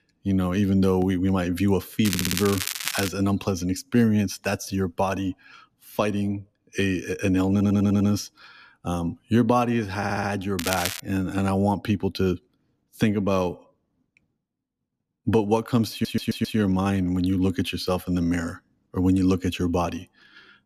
you know even though we, we might view a fever as an unpleasant experience that's your body fighting a, a, an illness um, your body has had your back and, and i want people to think about but what comes to your mind when you look at yourself in the mirror or when you look at your body